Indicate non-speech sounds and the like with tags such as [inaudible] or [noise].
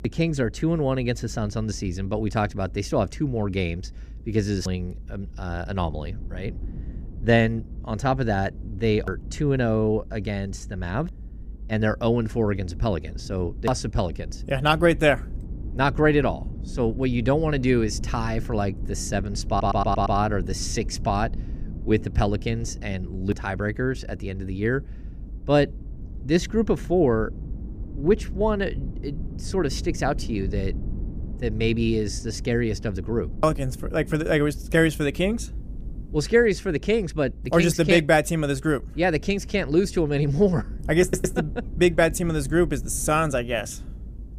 The Kings are two and one against the Suns on the season, but we talked about they still have two more games because it's this um, uh anomaly, right? Then on top of that, they are two and zero against the Mavs, and they're zero and four against the Pelicans. So, plus the Pelicans, yeah, not great there, not great at all. So, what you don't want to do is tie for like the seven spot or the sixth spot with the Pelicans and lose the tiebreakers at the end of the year. But this group of four. Which one it sort of sticks out to you that that maybe is the scariest of the group? For, like, for the, like, it was scariest for the Kings? Well, scariest for the Kings, but the or Kings. Or just the can't, big bad team of this group? Yeah, the Kings can't lose to them anymore. I guess the [laughs] big bad team of this group is the Suns, I guess.